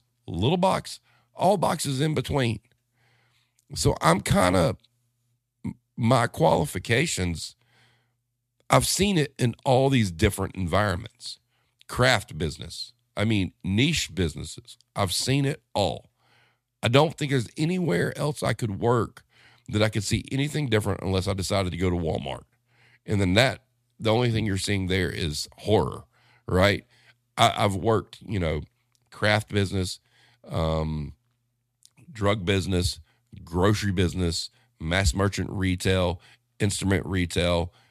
little box, all boxes in between. So, I'm kind of my qualifications. I've seen it in all these different environments craft business, I mean, niche businesses. I've seen it all. I don't think there's anywhere else I could work that I could see anything different unless I decided to go to Walmart. And then that, the only thing you're seeing there is horror, right? I, I've worked, you know, craft business, um, drug business. Grocery business, mass merchant retail, instrument retail.